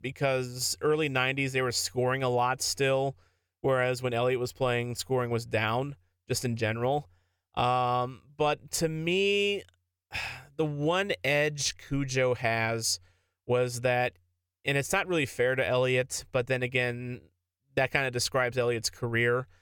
because early 90s they were scoring a lot still, whereas when Elliot was playing, scoring was down just in general. Um, but to me, the one edge Cujo has was that, and it's not really fair to Elliot, but then again. That kind of describes Elliott's career.